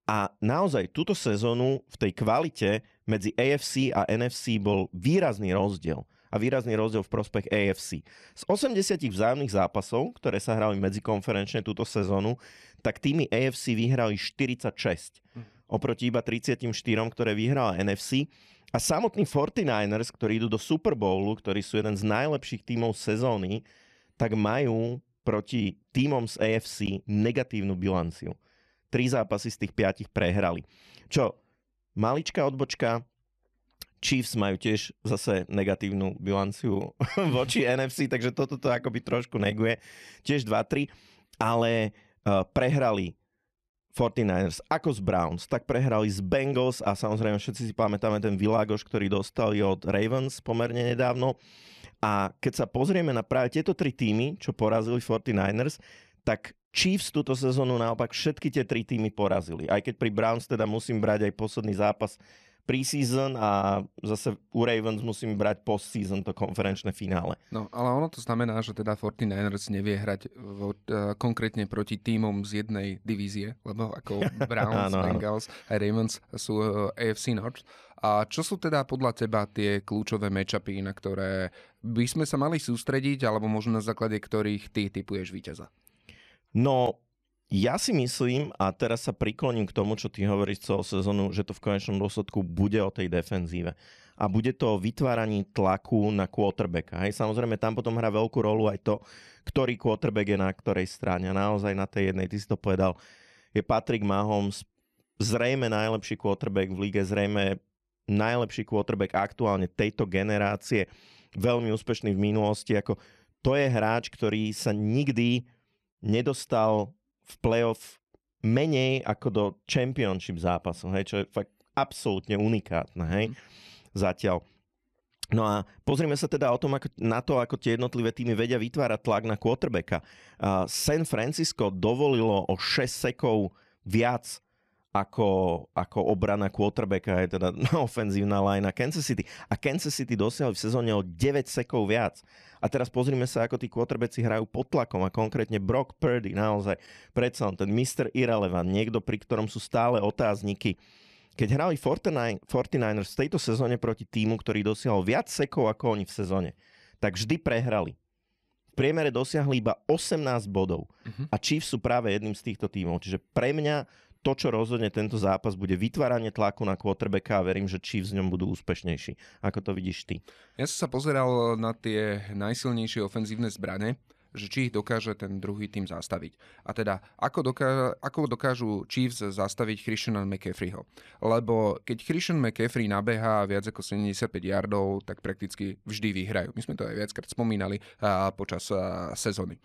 A naozaj túto sezónu v tej kvalite medzi AFC a NFC bol výrazný rozdiel a výrazný rozdiel v prospech AFC. Z 80 vzájomných zápasov, ktoré sa hrali medzikonferenčne túto sezónu, tak týmy AFC vyhrali 46. Mm. Oproti iba 34, ktoré vyhrala NFC. A samotní 49ers, ktorí idú do Super Bowlu, ktorí sú jeden z najlepších týmov sezóny, tak majú proti týmom z AFC negatívnu bilanciu. Tri zápasy z tých piatich prehrali. Čo? Malička odbočka, Chiefs majú tiež zase negatívnu bilanciu voči NFC, takže toto to akoby trošku neguje. Tiež 2-3, ale prehrali 49ers ako z Browns, tak prehrali z Bengals a samozrejme všetci si pamätáme ten Világoš, ktorý dostali od Ravens pomerne nedávno. A keď sa pozrieme na práve tieto tri týmy, čo porazili 49ers, tak Chiefs túto sezónu naopak všetky tie tri týmy porazili. Aj keď pri Browns teda musím brať aj posledný zápas season a zase u Ravens musím brať postseason, to konferenčné finále. No, ale ono to znamená, že teda Forty Niners nevie hrať v, uh, konkrétne proti týmom z jednej divízie, lebo ako Browns, Bengals a Ravens sú uh, AFC North. A čo sú teda podľa teba tie kľúčové matchupy, na ktoré by sme sa mali sústrediť alebo možno na základe ktorých ty typuješ víťaza? No, ja si myslím, a teraz sa prikloním k tomu, čo ty hovoríš o sezónu, že to v konečnom dôsledku bude o tej defenzíve. A bude to o vytváraní tlaku na quarterbacka. Aj samozrejme, tam potom hrá veľkú rolu aj to, ktorý quarterback je na ktorej strane. A naozaj na tej jednej, ty si to povedal, je Patrick Mahomes, zrejme najlepší quarterback v líge, zrejme najlepší quarterback aktuálne tejto generácie, veľmi úspešný v minulosti, ako to je hráč, ktorý sa nikdy nedostal v playoff menej ako do championship zápasov. čo je fakt absolútne unikátne, zatiaľ. No a pozrime sa teda o tom, ako, na to, ako tie jednotlivé týmy vedia vytvárať tlak na quarterbacka. Uh, San Francisco dovolilo o 6 sekov viac ako, ako obrana quarterbacka, je teda ofenzívna no lájna Kansas City. A Kansas City dosiahli v sezóne o 9 sekov viac. A teraz pozrime sa, ako tí quarterbacki hrajú pod tlakom. A konkrétne Brock Purdy naozaj predsa, len, ten Mr. Irrelevant, niekto, pri ktorom sú stále otázniky. Keď hrali 49ers v tejto sezóne proti týmu, ktorý dosiahol viac sekov, ako oni v sezóne, tak vždy prehrali. V priemere dosiahli iba 18 bodov. Uh-huh. A Chiefs sú práve jedným z týchto týmov. Čiže pre mňa to, čo rozhodne tento zápas, bude vytváranie tlaku na quarterbacka a verím, že či v ňom budú úspešnejší. Ako to vidíš ty? Ja som sa pozeral na tie najsilnejšie ofenzívne zbrane že či ich dokáže ten druhý tým zastaviť. A teda, ako, dokážu, ako dokážu Chiefs zastaviť Christiana McCaffreyho? Lebo keď Christian McCaffrey nabeha viac ako 75 yardov, tak prakticky vždy vyhrajú. My sme to aj viackrát spomínali a počas a sezony.